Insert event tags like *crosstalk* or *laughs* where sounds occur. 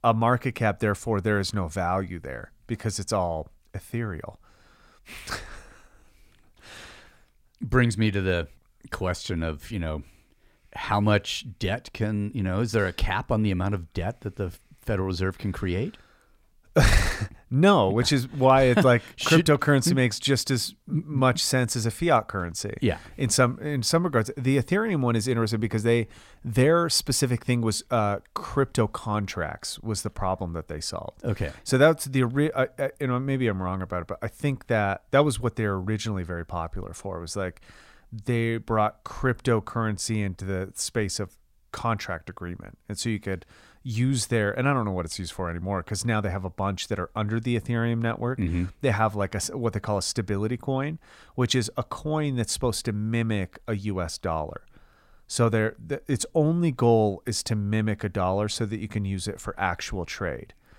a market cap therefore there is no value there because it's all ethereal *laughs* brings me to the question of you know how much debt can you know is there a cap on the amount of debt that the federal reserve can create *laughs* no, which is why it's like *laughs* cryptocurrency *laughs* makes just as much sense as a fiat currency. Yeah, in some in some regards, the Ethereum one is interesting because they their specific thing was uh, crypto contracts was the problem that they solved. Okay, so that's the uh, uh, you know maybe I'm wrong about it, but I think that that was what they're originally very popular for. It was like they brought cryptocurrency into the space of. Contract agreement, and so you could use their. And I don't know what it's used for anymore because now they have a bunch that are under the Ethereum network. Mm-hmm. They have like a what they call a stability coin, which is a coin that's supposed to mimic a U.S. dollar. So their the, its only goal is to mimic a dollar so that you can use it for actual trade.